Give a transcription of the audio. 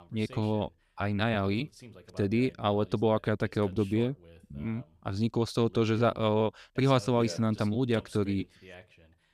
niekoho aj najali vtedy, ale to bolo aké také obdobie, a vzniklo z toho to, že za, o, prihlasovali sa nám tam ľudia, ktorí